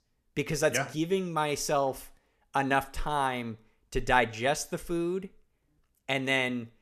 because that's yeah. giving myself enough time to digest the food and then